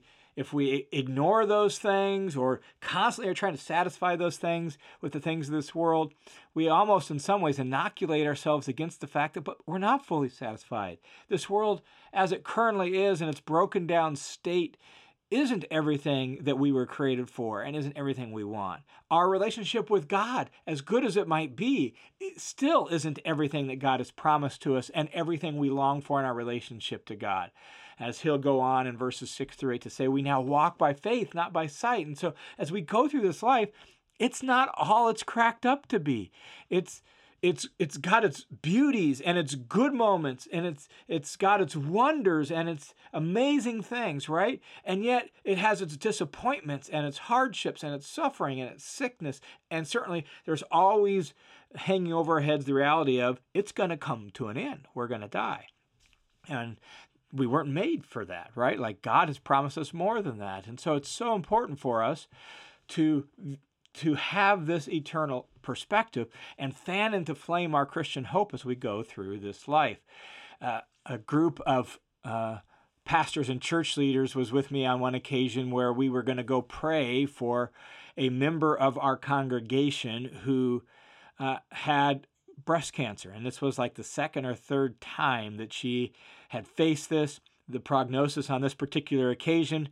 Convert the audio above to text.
if we ignore those things or constantly are trying to satisfy those things with the things of this world, we almost in some ways inoculate ourselves against the fact that we're not fully satisfied. This world, as it currently is, in its broken down state, isn't everything that we were created for and isn't everything we want. Our relationship with God, as good as it might be, it still isn't everything that God has promised to us and everything we long for in our relationship to God. As he'll go on in verses six through eight to say, we now walk by faith, not by sight. And so as we go through this life, it's not all it's cracked up to be. It's it's, it's got its beauties and its good moments and it's it's got its wonders and its amazing things, right? And yet it has its disappointments and its hardships and its suffering and its sickness. And certainly there's always hanging over our heads the reality of it's gonna come to an end. We're gonna die. And we weren't made for that, right? Like God has promised us more than that. And so it's so important for us to to have this eternal. Perspective and fan into flame our Christian hope as we go through this life. Uh, a group of uh, pastors and church leaders was with me on one occasion where we were going to go pray for a member of our congregation who uh, had breast cancer. And this was like the second or third time that she had faced this. The prognosis on this particular occasion